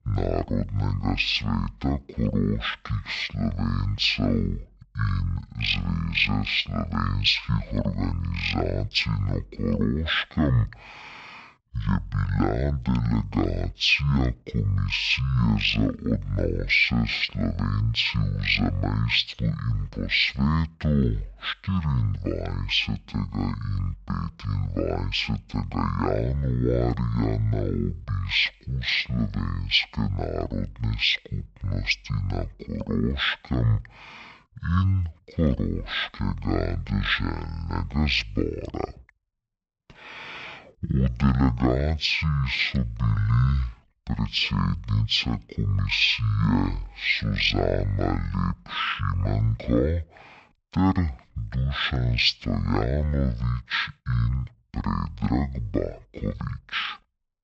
Narodnega sveta Koroških Slovencev in Zveze Slovenskih organizacij na Koroškem, je bila delegacija Komisije za odnose Slovenci v zamejstvu in po svetu 24. in 25. januarja na obisku Slovenske narodne skupnosti na Koroškem in Koroškega državnega zbora. V delegaciji so bili predsednica komisije Suzana Lepšimenko ter Dušan Stojanovič in Predrag Bakovič.